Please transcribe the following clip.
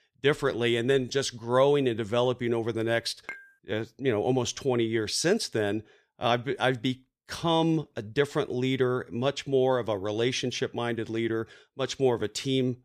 differently and then just growing and developing over the next uh, you know almost 20 years since then uh, I've, I've become a different leader much more of a relationship minded leader much more of a team